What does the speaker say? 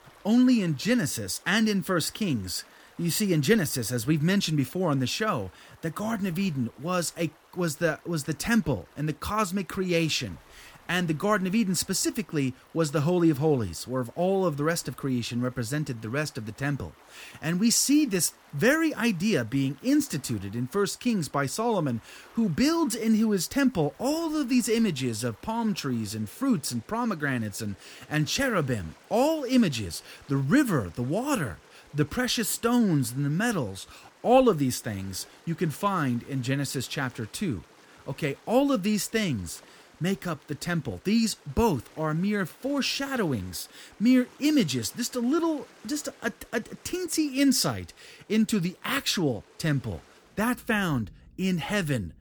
only in Genesis and in first kings. You see, in Genesis, as we've mentioned before on the show, the Garden of Eden was a, was the was the temple and the cosmic creation. And the Garden of Eden specifically was the Holy of Holies, where all of the rest of creation represented the rest of the temple. And we see this very idea being instituted in first kings by solomon who builds into his temple all of these images of palm trees and fruits and pomegranates and, and cherubim all images the river the water the precious stones and the metals all of these things you can find in genesis chapter 2 okay all of these things Make up the temple. These both are mere foreshadowings, mere images, just a little, just a, a, a teensy insight into the actual temple, that found in heaven,